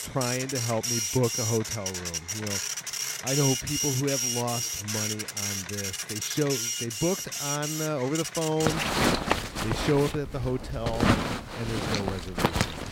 trying to help me book a hotel room. You know, I know people who have lost money on this. They show they booked on uh, over the phone. They show up at the hotel and there's no reservation,